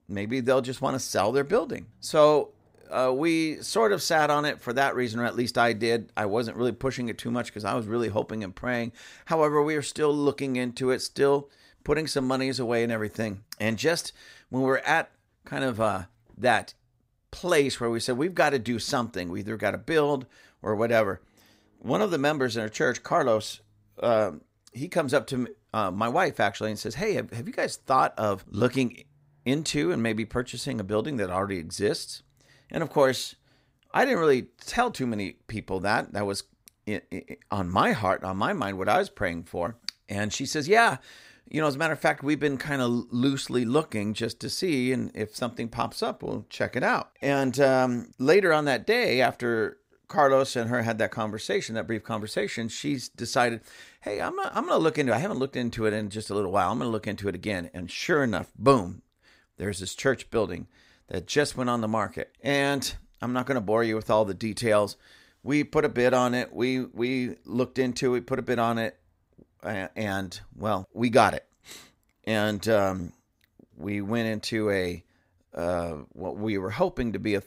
maybe they'll just want to sell their building. So uh, we sort of sat on it for that reason, or at least I did. I wasn't really pushing it too much because I was really hoping and praying. However, we are still looking into it, still. Putting some monies away and everything. And just when we're at kind of uh, that place where we said, we've got to do something. We either got to build or whatever. One of the members in our church, Carlos, uh, he comes up to me, uh, my wife actually and says, Hey, have, have you guys thought of looking into and maybe purchasing a building that already exists? And of course, I didn't really tell too many people that. That was on my heart, on my mind, what I was praying for. And she says, Yeah. You know, as a matter of fact, we've been kind of loosely looking just to see, and if something pops up, we'll check it out. And um, later on that day, after Carlos and her had that conversation, that brief conversation, she's decided, "Hey, I'm, I'm going to look into. It. I haven't looked into it in just a little while. I'm going to look into it again." And sure enough, boom, there's this church building that just went on the market. And I'm not going to bore you with all the details. We put a bid on it. We we looked into it. Put a bid on it and well we got it and um, we went into a uh, what we were hoping to be a